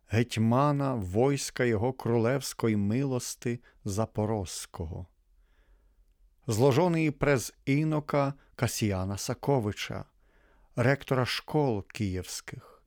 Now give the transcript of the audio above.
гетьмана войска його кролевської милости Запорозького, зложений през інока Касіяна Саковича, ректора школ київських